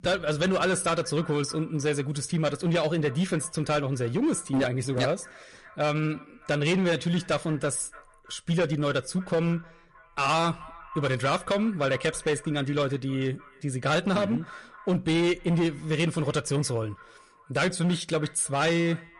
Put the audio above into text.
also wenn du alle Starter zurückholst und ein sehr, sehr gutes Team hattest und ja auch in der Defense zum Teil noch ein sehr junges Team ja. eigentlich sogar ja. hast, ähm, dann reden wir natürlich davon, dass Spieler, die neu dazukommen, A, über den Draft kommen, weil der Capspace ging an die Leute, die, die sie gehalten mhm. haben, und B, in die, wir reden von Rotationsrollen. Und da gibt es für mich, glaube ich, zwei,